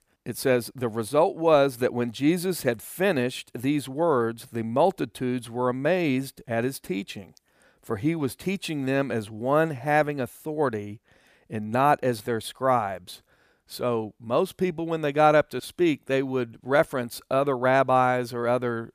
It says The result was that when Jesus had finished these words, the multitudes were amazed at his teaching, for he was teaching them as one having authority and not as their scribes. So most people, when they got up to speak, they would reference other rabbis or other